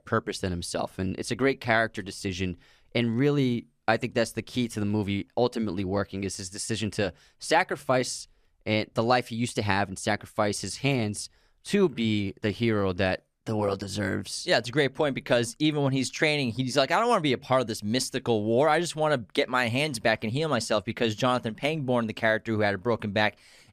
purpose than himself and it's a great character decision and really i think that's the key to the movie ultimately working is his decision to sacrifice the life he used to have and sacrifice his hands to be the hero that the world deserves yeah it's a great point because even when he's training he's like i don't want to be a part of this mystical war i just want to get my hands back and heal myself because jonathan pangborn the character who had a broken back